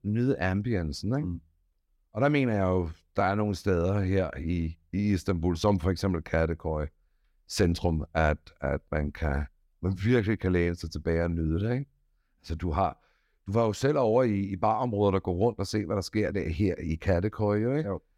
nyde ambience'en. Mm. Og der mener jeg jo, der er nogle steder her i, i Istanbul, som for eksempel Kadekøy, Centrum, at at man kan, man virkelig kan læne sig tilbage og nyde det. Så du, har, du var jo selv over i i barområder der går rundt og ser hvad der sker der her i kædekøjer.